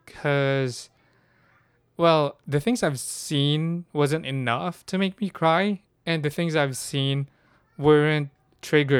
well, the things I've seen wasn't enough to make me cry, and the things I've seen weren't